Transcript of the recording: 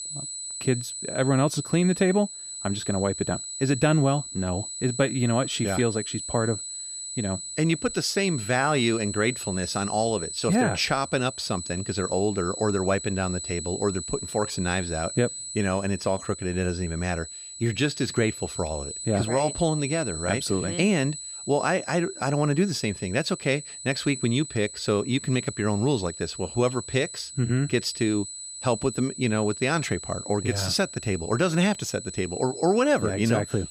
kids, everyone else has cleaned the table. I'm just going to wipe it down. Is it done well? No. Is But you know what? She yeah. feels like she's part of, you know. And you put the same value and gratefulness on all of it. So if yeah. they're chopping up something because they're older or they're wiping down the table or they're putting forks and knives out, yep. you know, and it's all crooked and it doesn't even matter, you're just as grateful for all of it. Because yeah. right. we're all pulling together, right? Absolutely. Mm-hmm. And well I, I, I don't want to do the same thing that's okay next week when you pick so you can make up your own rules like this well whoever picks mm-hmm. gets to help with the you know with the entree part or gets yeah. to set the table or doesn't have to set the table or, or whatever yeah, you exactly. know